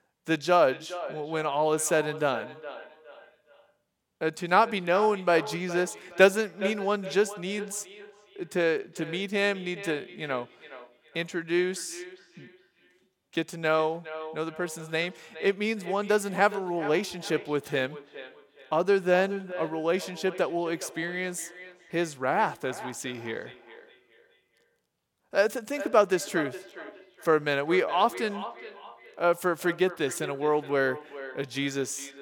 the judge w- when all is said and done. Uh, to not be known by Jesus doesn't mean one just needs to, to meet him, need to, you know, introduce, get to know, know the person's name. It means one doesn't have a relationship with him. Other than a relationship that will experience his wrath, as we see here. Uh, th- think about this truth for a minute. We often uh, for- forget this in a world where uh, Jesus